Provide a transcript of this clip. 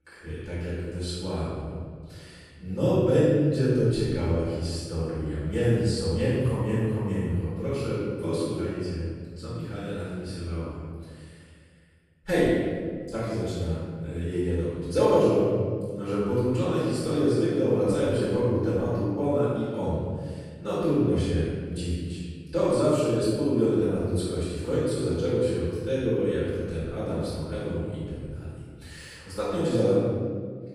tak jak wysłano. No, będzie to ciekawa historia. Mięso, mięcho, mięcho, mięcho. Proszę posłuchajcie, co Michania wypisywała. Hej! Tak się zaczyna jej wiadomość. Zauważyłam, że potłuczone historie zwykle obracają się wokół tematu ona i on. No trudno się dziwić. To od zawsze jest ulubiony temat ludzkości. W końcu zaczęło się od tego, jak to ten Adam z tą Ewą, i tak dalej. Ostatni ojciec Adam.